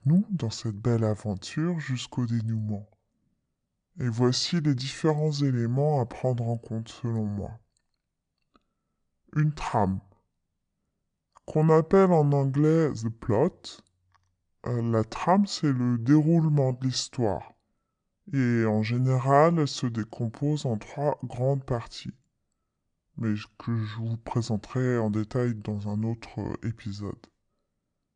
nous dans cette belle aventure jusqu'au dénouement. Et voici les différents éléments à prendre en compte selon moi. Une trame. Qu'on appelle en anglais the plot. La trame, c'est le déroulement de l'histoire, et en général, elle se décompose en trois grandes parties mais que je vous présenterai en détail dans un autre épisode.